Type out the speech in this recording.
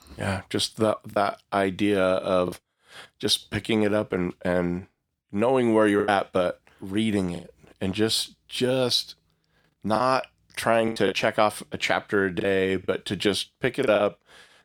yeah just that that idea of just picking it up and and knowing where you're at but reading it and just just not trying to check off a chapter a day but to just pick it up